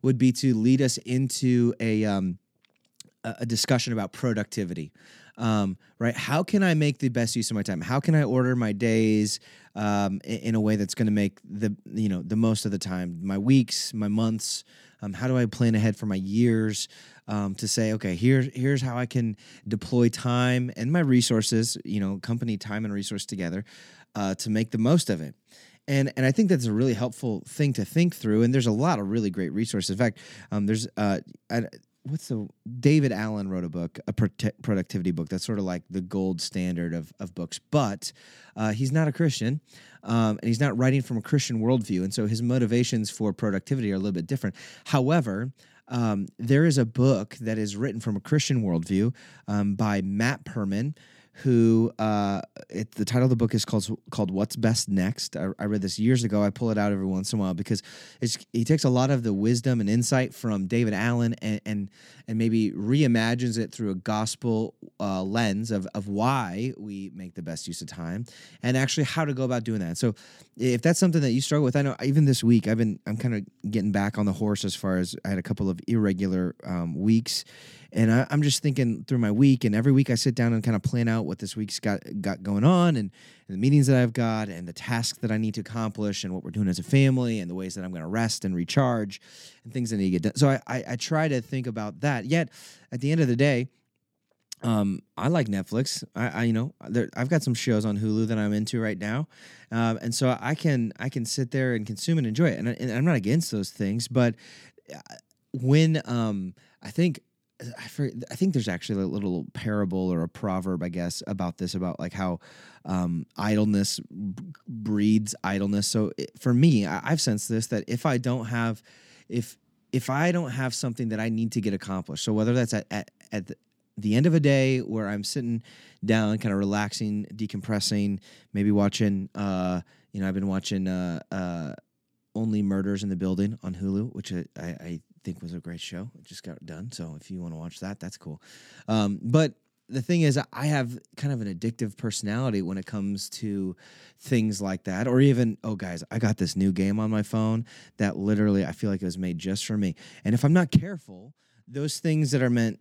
would be to lead us into a um, a discussion about productivity. Um, right? How can I make the best use of my time? How can I order my days um, in a way that's going to make the you know the most of the time? My weeks, my months. Um, how do I plan ahead for my years um, to say okay here's here's how I can deploy time and my resources you know company time and resource together uh, to make the most of it and and I think that's a really helpful thing to think through and there's a lot of really great resources in fact um, there's uh, I, what's the david allen wrote a book a productivity book that's sort of like the gold standard of, of books but uh, he's not a christian um, and he's not writing from a christian worldview and so his motivations for productivity are a little bit different however um, there is a book that is written from a christian worldview um, by matt perman who, uh, it, the title of the book is called called What's Best Next? I, I read this years ago. I pull it out every once in a while because it's he it takes a lot of the wisdom and insight from David Allen and and, and maybe reimagines it through a gospel uh, lens of of why we make the best use of time and actually how to go about doing that. So if that's something that you struggle with, I know even this week I've been I'm kind of getting back on the horse as far as I had a couple of irregular um, weeks and I, i'm just thinking through my week and every week i sit down and kind of plan out what this week's got got going on and, and the meetings that i've got and the tasks that i need to accomplish and what we're doing as a family and the ways that i'm going to rest and recharge and things that need to get done so I, I I try to think about that yet at the end of the day um, i like netflix i, I you know there, i've got some shows on hulu that i'm into right now um, and so i can i can sit there and consume and enjoy it and, I, and i'm not against those things but when um, i think I think there's actually a little parable or a proverb i guess about this about like how um, idleness b- breeds idleness so it, for me I, I've sensed this that if i don't have if if I don't have something that I need to get accomplished so whether that's at, at at the end of a day where I'm sitting down kind of relaxing decompressing maybe watching uh you know I've been watching uh uh only murders in the building on hulu which i i Think was a great show. It just got done, so if you want to watch that, that's cool. Um, but the thing is, I have kind of an addictive personality when it comes to things like that, or even oh, guys, I got this new game on my phone that literally I feel like it was made just for me, and if I'm not careful those things that are meant